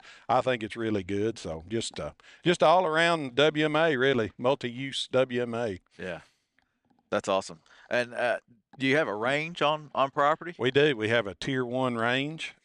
i think it's really good so just uh just all around wma really multi-use wma yeah that's awesome and uh do you have a range on on property we do we have a tier one range